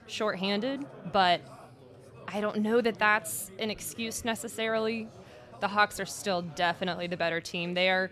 shorthanded, but I don't know that that's an excuse necessarily. The Hawks are still definitely the better team. They are